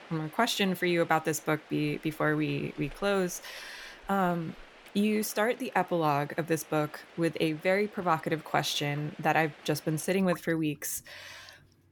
one more question for you about this book be, before we, we close. Um, you start the epilogue of this book with a very provocative question that I've just been sitting with for weeks